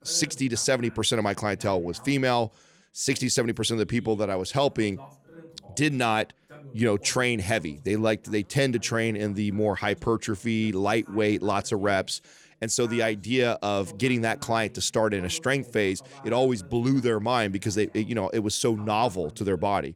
60 to 70% of my clientele was female. 60, 70% of the people that I was helping did not, you know, train heavy. They liked, They tend to train in the more hypertrophy, lightweight, lots of reps. And so the idea of getting that client to start in a strength phase, it always blew their mind because they, it, you know, it was so novel to their body.